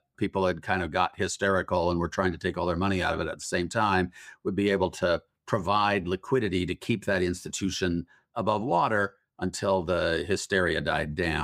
people had kind of got hysterical and were trying to take all their money out of it at the same time, would be able to provide liquidity to keep that institution above water until the hysteria died